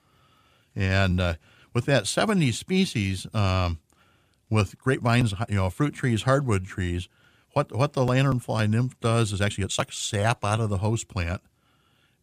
And uh, with that 70 species um, with grapevines you know fruit trees hardwood trees, what what the lanternfly nymph does is actually it sucks sap out of the host plant